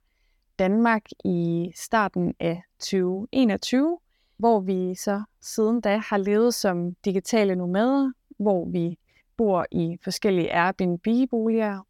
Danmark i starten af 2021, hvor vi så siden da har levet som digitale nomader, hvor vi bor i forskellige Airbnb-boliger